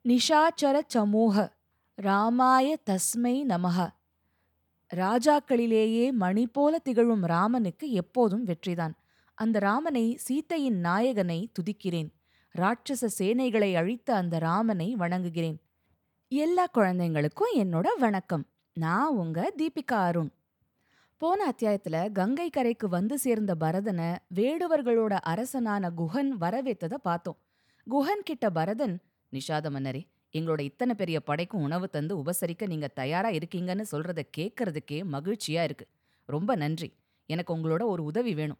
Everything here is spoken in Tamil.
நிஷாச்சர சமோக ராமாய தஸ்மை நமஹ ராஜாக்களிலேயே மணி போல திகழும் ராமனுக்கு எப்போதும் வெற்றிதான் அந்த ராமனை சீத்தையின் நாயகனை துதிக்கிறேன் ராட்சச சேனைகளை அழித்த அந்த ராமனை வணங்குகிறேன் எல்லா குழந்தைங்களுக்கும் என்னோட வணக்கம் நான் உங்க தீபிகா அருண் போன அத்தியாயத்துல கங்கை கரைக்கு வந்து சேர்ந்த பரதனை வேடுவர்களோட அரசனான குஹன் வரவேற்றதை பார்த்தோம் குஹன் கிட்ட பரதன் மன்னரே எங்களோட இத்தனை பெரிய படைக்கும் உணவு தந்து உபசரிக்க நீங்க தயாரா இருக்கீங்கன்னு சொல்றத கேக்குறதுக்கே மகிழ்ச்சியா இருக்கு ரொம்ப நன்றி எனக்கு உங்களோட ஒரு உதவி